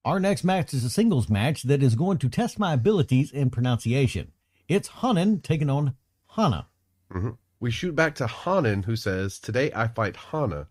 Our next match is a singles match that is going to test my abilities in pronunciation. It's Hanan taking on Hana. Mm-hmm. We shoot back to Hanan, who says, Today I fight Hana.